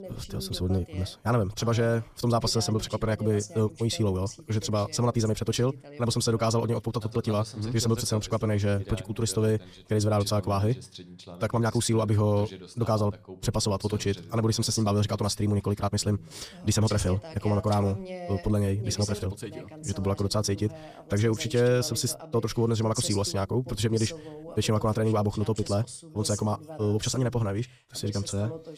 uh, tyjo, jsem se vodný odnes. Já nevím, třeba, že v tom zápase jsem byl překvapen jako by uh, mojí sílou, jo. Jakože třeba jsem na té zemi přetočil, nebo jsem se dokázal od něj odpoutat od pletiva, mm-hmm. že jsem byl přece jenom překvapený, že proti kulturistovi, který zvedá docela jako váhy, tak mám nějakou sílu, abych ho dokázal přepasovat, otočit. A nebo když jsem se s ním bavil, říkal to na streamu několikrát, myslím, když jsem ho trefil, jakou mám jako ránu podle něj, když to jsem to ho trefil. Pocítil. Že to bylo jako docela cítit. Mm-hmm. Takže určitě jsem si z toho trošku odnes, že mám jako sílu asi nějakou, protože mě, když. Většinou jako na tréninku a bochno to pytle, a on se jako má, občas ani nepohne, víš? To prostě si říkám, co je.